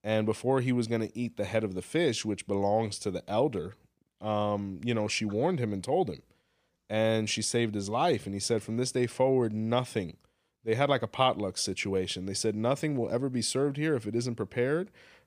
and before he was going to eat the head of the fish which belongs to the elder, um, you know, she warned him and told him, and she saved his life. And he said, from this day forward, nothing. They had like a potluck situation. They said nothing will ever be served here if it isn't prepared